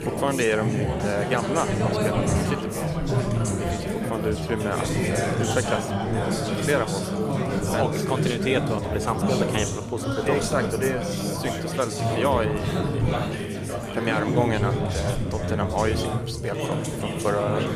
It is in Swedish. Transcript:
fortfarande är de ju inte gamla de spelarna de sitter på, utan det finns ju fortfarande utrymme att uh, utvecklas på, på flera håll. Men, och kontinuitet och att de blir samspelda kan ju vara något positivt. Också, exakt men... och det syntes väl tyckte jag i, i, i premiäromgången att uh, Tottenham har ju sitt spel från från förra